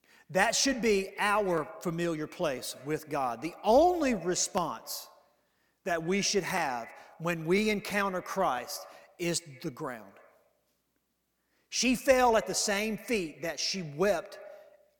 That should be our familiar place with God. The only response that we should have when we encounter Christ. Is the ground. She fell at the same feet that she wept